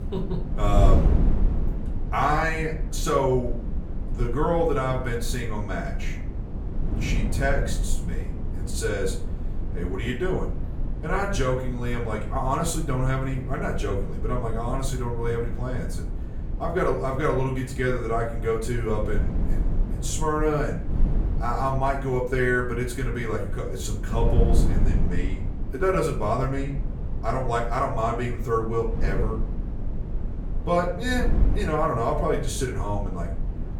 I so the girl that I've been seeing on Match, she texts me and says what are you doing and I jokingly I'm like I honestly don't have any I'm not jokingly but I'm like I honestly don't really have any plans and I've got a I've got a little get together that I can go to up in in in Smyrna and I, I might go up there but it's going to be like a it's some couples and then me that doesn't bother me I don't like I don't mind being the third wheel ever but yeah you know I don't know I'll probably just sit at home and like